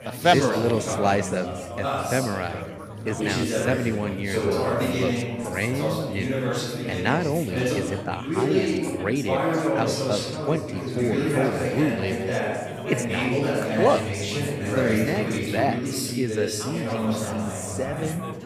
This little slice of ephemera is yeah. now 71 years old and looks brand new. And not only is it the highest graded out of 24 total blue labels, it's not even close. The next best is a CGC 7.0.